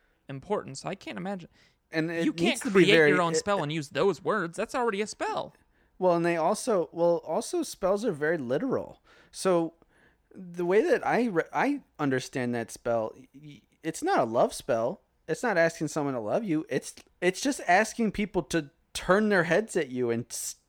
Importance. I can't imagine, and it you can't needs to create be very, your own spell it, and use those words. That's already a spell. Well, and they also, well, also spells are very literal. So, the way that I re- I understand that spell, it's not a love spell. It's not asking someone to love you. It's it's just asking people to turn their heads at you and